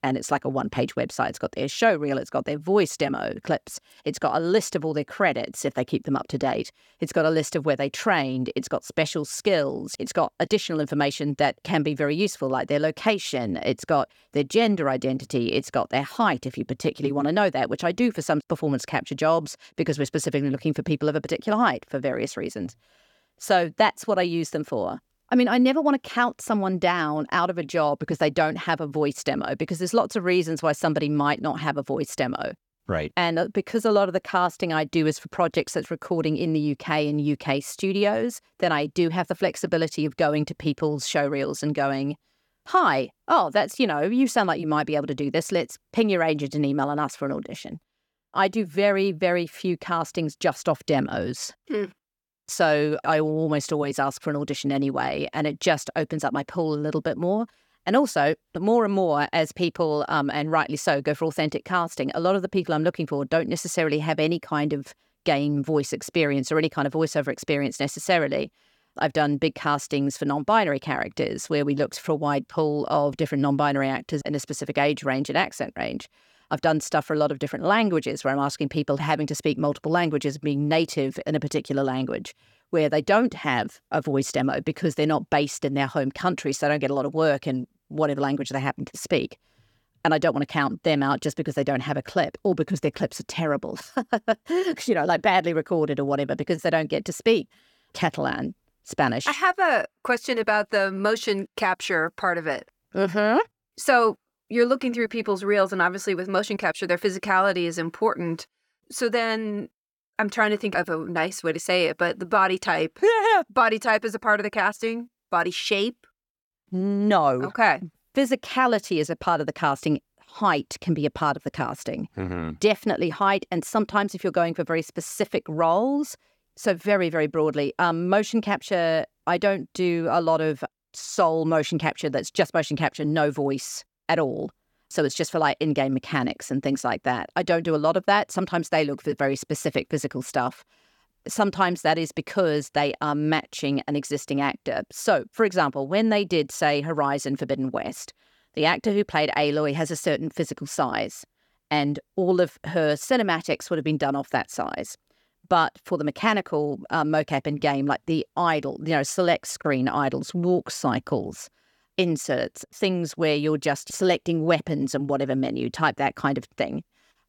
and it's like a one page website it's got their show reel it's got their voice demo clips it's got a list of all their credits if they keep them up to date it's got a list of where they trained it's got special skills it's got additional information that can be very useful like their location it's got their gender identity it's got their height if you particularly want to know that which i do for some performance capture jobs because we're specifically looking for people of a particular height for various reasons so that's what i use them for i mean i never want to count someone down out of a job because they don't have a voice demo because there's lots of reasons why somebody might not have a voice demo right and because a lot of the casting i do is for projects that's recording in the uk and uk studios then i do have the flexibility of going to people's showreels and going hi oh that's you know you sound like you might be able to do this let's ping your agent an email and ask for an audition i do very very few castings just off demos mm. So, I will almost always ask for an audition anyway, and it just opens up my pool a little bit more. And also, more and more, as people um, and rightly so go for authentic casting, a lot of the people I'm looking for don't necessarily have any kind of game voice experience or any kind of voiceover experience necessarily. I've done big castings for non binary characters where we looked for a wide pool of different non binary actors in a specific age range and accent range. I've done stuff for a lot of different languages where I'm asking people having to speak multiple languages, being native in a particular language where they don't have a voice demo because they're not based in their home country. So they don't get a lot of work in whatever language they happen to speak. And I don't want to count them out just because they don't have a clip or because their clips are terrible. you know, like badly recorded or whatever, because they don't get to speak Catalan Spanish. I have a question about the motion capture part of it. Mm-hmm. So you're looking through people's reels, and obviously, with motion capture, their physicality is important. So, then I'm trying to think of a nice way to say it, but the body type, body type is a part of the casting, body shape. No. Okay. Physicality is a part of the casting. Height can be a part of the casting. Mm-hmm. Definitely height. And sometimes, if you're going for very specific roles, so very, very broadly, um, motion capture, I don't do a lot of soul motion capture that's just motion capture, no voice at all. So it's just for like in-game mechanics and things like that. I don't do a lot of that. Sometimes they look for very specific physical stuff. Sometimes that is because they are matching an existing actor. So for example, when they did say Horizon Forbidden West, the actor who played Aloy has a certain physical size and all of her cinematics would have been done off that size. But for the mechanical um, mocap in game, like the idol, you know, select screen idols, walk cycles. Inserts, things where you're just selecting weapons and whatever menu type, that kind of thing.